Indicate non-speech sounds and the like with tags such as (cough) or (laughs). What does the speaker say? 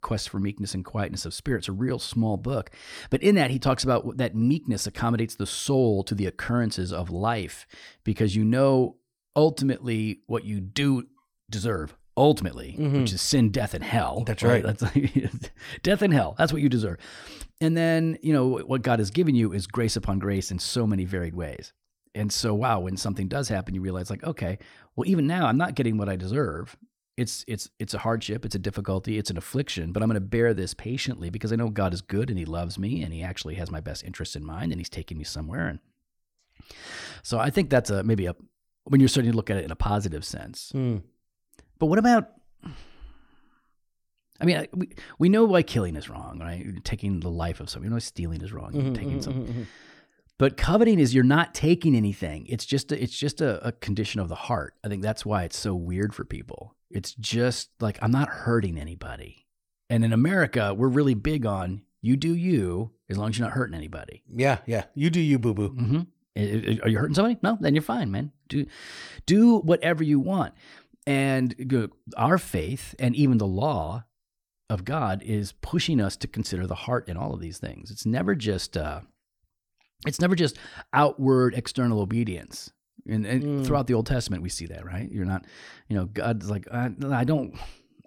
quest for meekness and quietness of spirit it's a real small book but in that he talks about that meekness accommodates the soul to the occurrences of life because you know ultimately what you do deserve ultimately mm-hmm. which is sin death and hell that's right that's right. (laughs) death and hell that's what you deserve and then you know what god has given you is grace upon grace in so many varied ways and so, wow, when something does happen, you realize like, okay, well, even now I'm not getting what I deserve. It's, it's, it's a hardship. It's a difficulty. It's an affliction, but I'm going to bear this patiently because I know God is good and he loves me and he actually has my best interest in mind and he's taking me somewhere. And so I think that's a, maybe a, when you're starting to look at it in a positive sense, mm. but what about, I mean, we, we know why killing is wrong, right? Taking the life of someone, you know, stealing is wrong, mm-hmm, taking mm-hmm, something mm-hmm. But coveting is you're not taking anything. It's just a, it's just a, a condition of the heart. I think that's why it's so weird for people. It's just like I'm not hurting anybody. And in America, we're really big on you do you as long as you're not hurting anybody. Yeah, yeah, you do you, boo boo. Mm-hmm. Are you hurting somebody? No, then you're fine, man. Do do whatever you want. And our faith and even the law of God is pushing us to consider the heart in all of these things. It's never just. A, it's never just outward external obedience and, and mm. throughout the Old Testament we see that right you're not you know God's like i, I don't